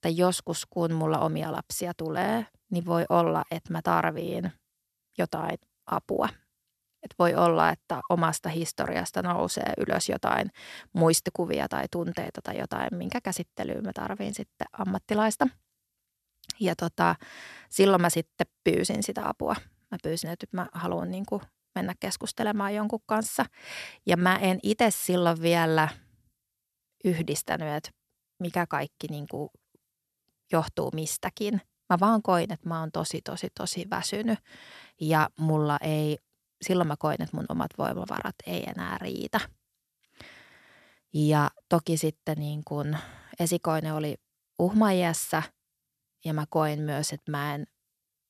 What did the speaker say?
joskus kun mulla omia lapsia tulee, niin voi olla, että mä tarviin jotain apua. Et voi olla, että omasta historiasta nousee ylös jotain muistikuvia tai tunteita tai jotain, minkä käsittelyyn mä tarviin sitten ammattilaista. Ja tota, silloin mä sitten pyysin sitä apua. Mä pyysin, että mä haluan niin mennä keskustelemaan jonkun kanssa. Ja mä en itse silloin vielä yhdistänyt, että mikä kaikki niin kuin johtuu mistäkin. Mä vaan koin, että mä oon tosi, tosi, tosi väsynyt. Ja mulla ei, silloin mä koin, että mun omat voimavarat ei enää riitä. Ja toki sitten niin esikoinen oli uhmaajassa. Ja mä koin myös, että mä,